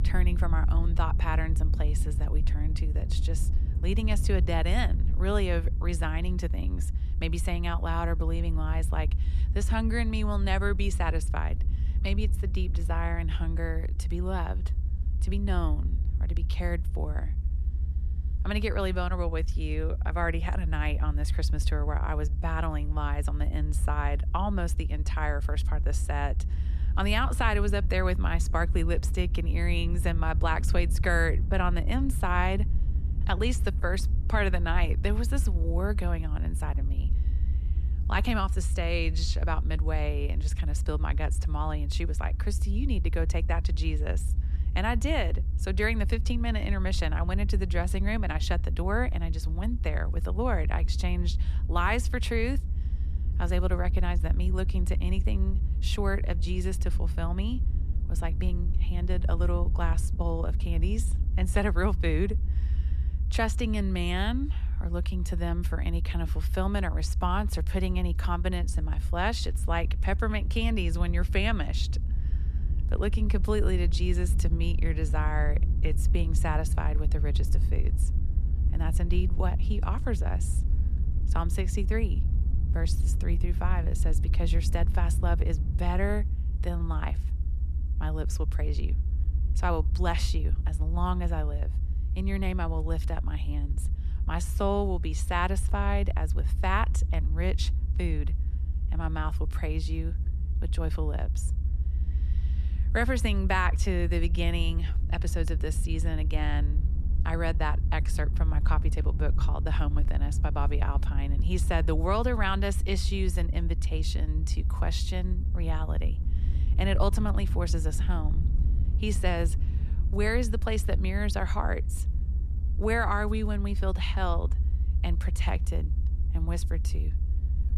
turning from our own thought patterns and places that we turn to that's just leading us to a dead end, really, of resigning to things. Maybe saying out loud or believing lies like, this hunger in me will never be satisfied. Maybe it's the deep desire and hunger to be loved, to be known, or to be cared for. I'm gonna get really vulnerable with you. I've already had a night on this Christmas tour where I was battling lies on the inside almost the entire first part of the set. On the outside, it was up there with my sparkly lipstick and earrings and my black suede skirt. But on the inside, at least the first part of the night, there was this war going on inside of me. I came off the stage about midway and just kind of spilled my guts to Molly. And she was like, Christy, you need to go take that to Jesus. And I did. So during the 15 minute intermission, I went into the dressing room and I shut the door and I just went there with the Lord. I exchanged lies for truth. I was able to recognize that me looking to anything short of Jesus to fulfill me was like being handed a little glass bowl of candies instead of real food. Trusting in man or looking to them for any kind of fulfillment or response or putting any confidence in my flesh, it's like peppermint candies when you're famished. But looking completely to Jesus to meet your desire, it's being satisfied with the richest of foods. And that's indeed what he offers us. Psalm 63, verses three through five, it says, Because your steadfast love is better than life, my lips will praise you. So I will bless you as long as I live. In your name, I will lift up my hands. My soul will be satisfied as with fat and rich food, and my mouth will praise you with joyful lips. Referencing back to the beginning episodes of this season again, I read that excerpt from my coffee table book called The Home Within Us by Bobby Alpine. And he said, The world around us issues an invitation to question reality, and it ultimately forces us home. He says, where is the place that mirrors our hearts? Where are we when we feel held and protected and whispered to?